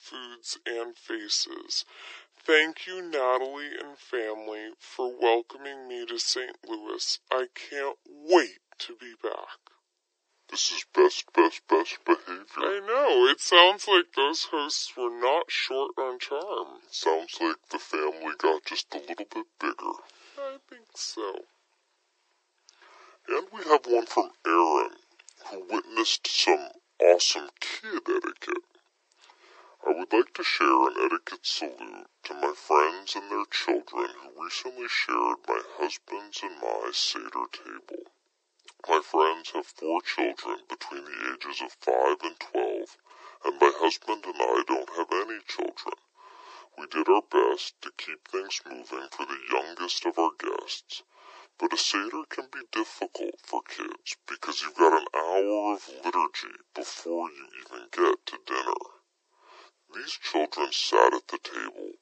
foods, and faces. Thank you, Natalie and family, for welcoming me to St. Louis. I can't wait to be back. This is best, best, best behavior. I know. It sounds like those hosts were not short on charm. It sounds like the family got just a little bit bigger. I think so. And we have one from Aaron, who witnessed some awesome kid etiquette. I would like to share an etiquette salute to my friends and their children who recently shared my husband's and my Seder table. My friends have four children between the ages of five and twelve, and my husband and I don't have any children. We did our best to keep things moving for the youngest of our guests, but a Seder can be difficult for kids because you've got an hour of liturgy before you even get to dinner. These children sat at the table,